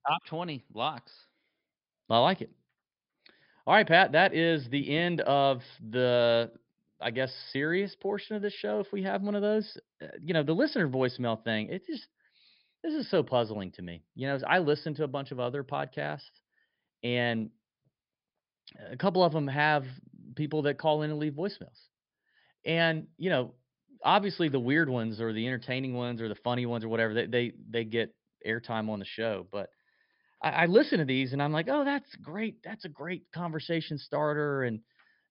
Top 20 locks. I like it. All right, Pat. That is the end of the, I guess, serious portion of the show. If we have one of those, you know, the listener voicemail thing, it's just, this is so puzzling to me. You know, I listen to a bunch of other podcasts, and a couple of them have people that call in and leave voicemails. And you know, obviously the weird ones or the entertaining ones or the funny ones or whatever they they, they get airtime on the show. But I, I listen to these and I'm like, oh, that's great. That's a great conversation starter. And